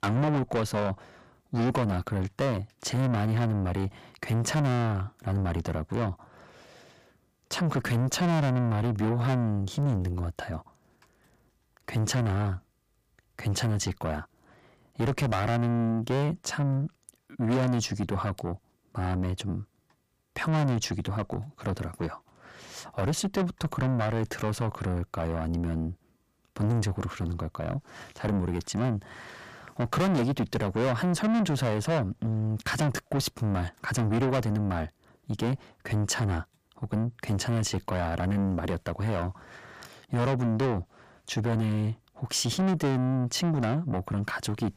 악몽을 꿔서 울거나 그럴 때 제일 많이 하는 말이 괜찮아라는 말이더라고요참그 괜찮아라는 말이 묘한 힘이 있는 것 같아요 괜찮아 괜찮아질 거야 이렇게 말하는 게참 위안을 주기도 하고 마음에 좀 평안을 주기도 하고 그러더라고요 어렸을 때부터 그런 말을 들어서 그럴까요? 아니면 본능적으로 그러는 걸까요? 잘은 모르겠지만, 어, 그런 얘기도 있더라고요. 한 설문조사에서 음, 가장 듣고 싶은 말, 가장 위로가 되는 말, 이게 괜찮아, 혹은 괜찮아질 거야 라는 말이었다고 해요. 여러분도 주변에 혹시 힘이 든 친구나, 뭐 그런 가족이